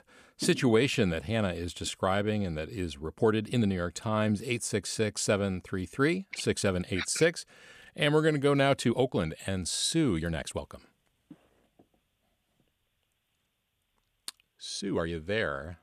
situation that Hannah is describing and that is reported in the New York Times, eight six six seven three three six seven eight six. And we're gonna go now to Oakland and Sue, you're next. Welcome. Sue, are you there?